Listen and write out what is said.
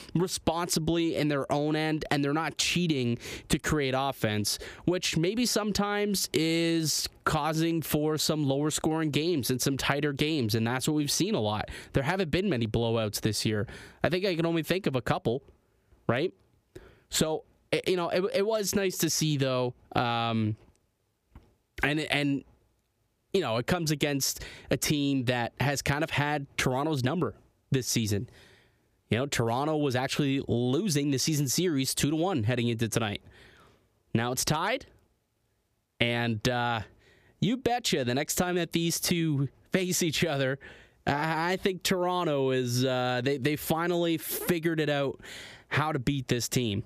responsibly in their own end and they're not cheating to create offense which maybe sometimes is causing for some lower scoring games and some tighter games and that's what we've seen a lot there haven't been many blowouts this year i think i can only think of a couple right so you know it, it was nice to see though um and and you know it comes against a team that has kind of had Toronto's number this season. You know, Toronto was actually losing the season series two to one heading into tonight. Now it's tied. And uh you betcha the next time that these two face each other, I, I think Toronto is uh they-, they finally figured it out how to beat this team.